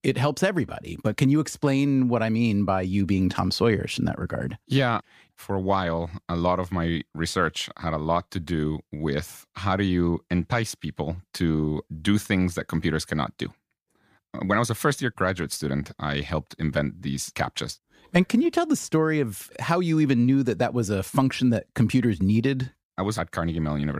it helps everybody. But can you explain what I mean by you being Tom Sawyerish in that regard? Yeah. For a while, a lot of my research had a lot to do with how do you entice people to do things that computers cannot do. When I was a first year graduate student, I helped invent these CAPTCHAs. And can you tell the story of how you even knew that that was a function that computers needed? I was at Carnegie Mellon